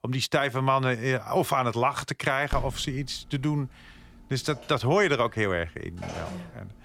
om die stijve mannen. of aan het lachen te krijgen. of ze iets te doen. Dus dat, dat hoor je er ook heel erg in. Wel. Ja.